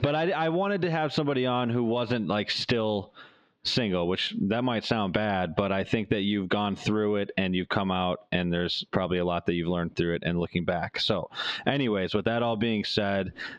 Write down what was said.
But I I wanted to have somebody on who wasn't like still single, which that might sound bad, but I think that you've gone through it and you've come out, and there's probably a lot that you've learned through it and looking back. So, anyways, with that all being said,